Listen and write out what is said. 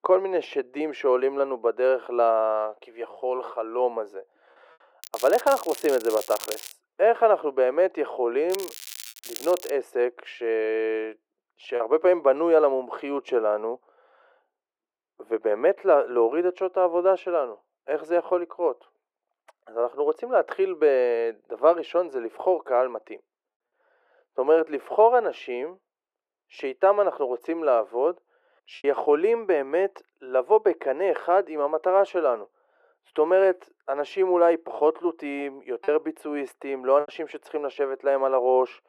כל מיני שדים שעולים לנו בדרך לכביכול חלום הזה. אבל איך אנחנו עושים את זה בתכלס? איך אנחנו באמת יכולים לבנות עסק ש... שהרבה פעמים בנוי על המומחיות שלנו, ובאמת לה, להוריד את שעות העבודה שלנו. איך זה יכול לקרות? אז אנחנו רוצים להתחיל בדבר ראשון, זה לבחור קהל מתאים. זאת אומרת, לבחור אנשים שאיתם אנחנו רוצים לעבוד, שיכולים באמת לבוא בקנה אחד עם המטרה שלנו. זאת אומרת, אנשים אולי פחות תלותיים, יותר ביצועיסטים, לא אנשים שצריכים לשבת להם על הראש.